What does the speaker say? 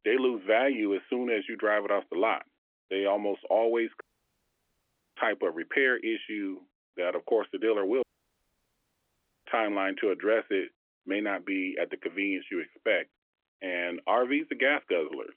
they lose value as soon as you drive it off the lot. They almost always come type of repair issue that, of course, the dealer will timeline to address it may not be at the convenience you expect. And RVs are gas